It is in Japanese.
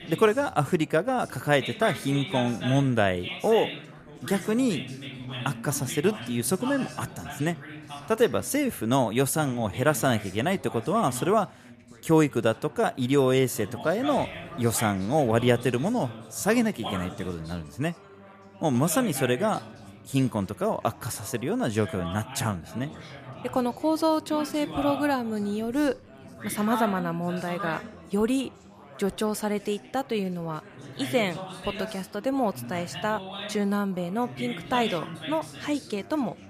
でこれがアフリカが抱えてた貧困問題を逆に悪化させるっていう側面もあったんですね例えば政府の予算を減らさなきゃいけないってことはそれは教育だとか医療衛生とかへの予算を割り当てるものを下げなきゃいけないってことになるんですねもうまさにそれが貧困とかを悪化させるような状況になっちゃうんですね。で、この構造調整プログラムによる、まあ、様々な問題がより助長されていったというのは、以前ポッドキャストでもお伝えした中南米のピンク態度の背景とも